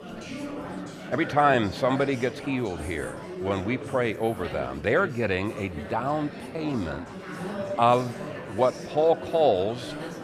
Every time somebody gets healed here, when we pray over them, they're getting a down payment of what Paul calls